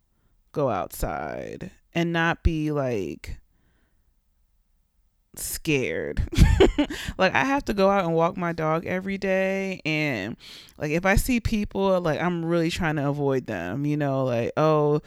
go outside and not be like scared. like I have to go out and walk my dog every day and like if I see people, like I'm really trying to avoid them, you know, like, oh,